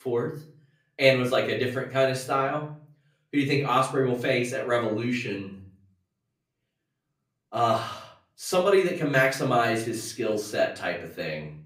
and was like a different kind of style. Who do you think Osprey will face at Revolution? Uh somebody that can maximize his skill set type of thing.